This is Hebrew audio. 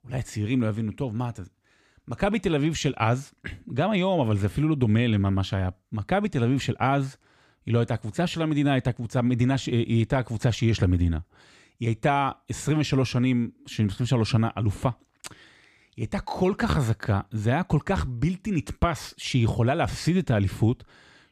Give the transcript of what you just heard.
אולי הצעירים לא יבינו טוב, מה אתה... מכבי תל אביב של אז, גם היום, אבל זה אפילו לא דומה למה שהיה. מכבי תל אביב של אז, היא לא הייתה הקבוצה של המדינה, היא הייתה הקבוצה, מדינה, היא הייתה הקבוצה שיש למדינה. היא הייתה 23 שנים, 23 שנה, אלופה. היא הייתה כל כך חזקה, זה היה כל כך בלתי נתפס שהיא יכולה להפסיד את האליפות,